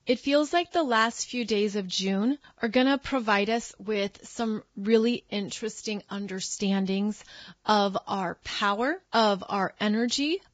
It feels like the last few days of June are going to provide us with some really interesting understandings of our power, of our energy,